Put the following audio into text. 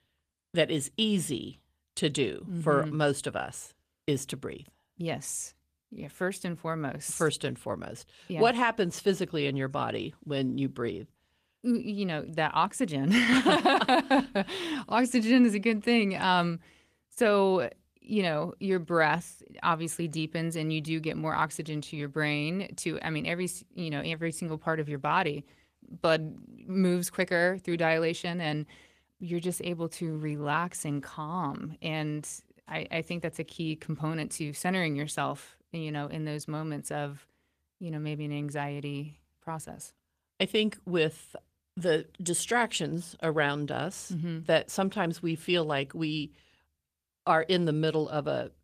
that is easy to do mm-hmm. for most of us is to breathe. Yes. Yeah. First and foremost. First and foremost. Yeah. What happens physically in your body when you breathe? You know, that oxygen. oxygen is a good thing. Um, so, you know your breath obviously deepens and you do get more oxygen to your brain to i mean every you know every single part of your body blood moves quicker through dilation and you're just able to relax and calm and I, I think that's a key component to centering yourself you know in those moments of you know maybe an anxiety process i think with the distractions around us mm-hmm. that sometimes we feel like we are in the middle of a